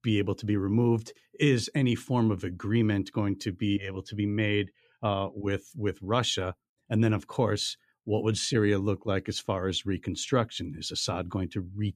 be able to be removed? Is any form of agreement going to be able to be made uh, with with Russia? And then, of course, what would Syria look like as far as reconstruction? Is Assad going to